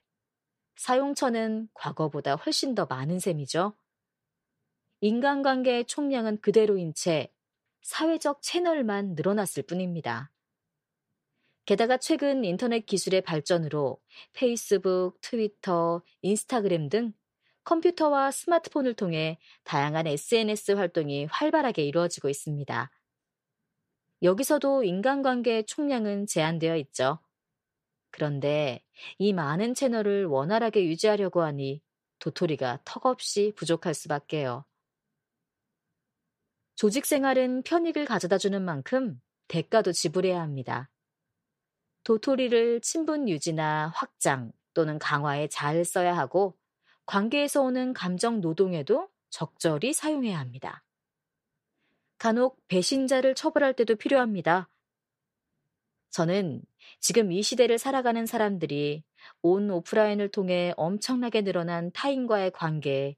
사용처는 과거보다 훨씬 더 많은 셈이죠. 인간관계의 총량은 그대로인 채 사회적 채널만 늘어났을 뿐입니다. 게다가 최근 인터넷 기술의 발전으로 페이스북, 트위터, 인스타그램 등 컴퓨터와 스마트폰을 통해 다양한 SNS 활동이 활발하게 이루어지고 있습니다. 여기서도 인간관계의 총량은 제한되어 있죠. 그런데 이 많은 채널을 원활하게 유지하려고 하니 도토리가 턱없이 부족할 수 밖에요. 조직생활은 편익을 가져다 주는 만큼 대가도 지불해야 합니다. 도토리를 친분 유지나 확장 또는 강화에 잘 써야 하고 관계에서 오는 감정 노동에도 적절히 사용해야 합니다. 간혹 배신자를 처벌할 때도 필요합니다. 저는 지금 이 시대를 살아가는 사람들이 온 오프라인을 통해 엄청나게 늘어난 타인과의 관계에